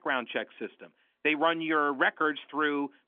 check system. They run your records through